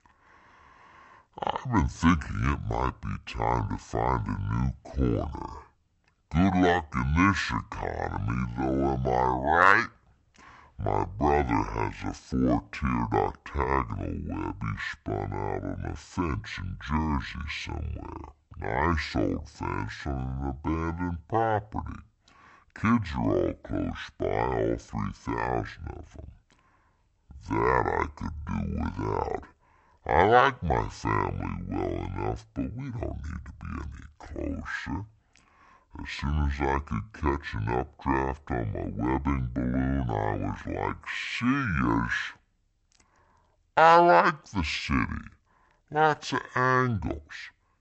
I've been thinking it might be time to find a new corner. Good luck in this economy, though am I right? My brother has a four tiered octagonal web he spun out on a fence in Jersey somewhere. Nice old fence on an abandoned property. Kids are all close by, all three thousand of them. That I could do without. I like my family well enough, but we don't need to be any closer. As soon as I could catch an updraft on my webbing balloon, I was like, See yash. I like the city lots of angles.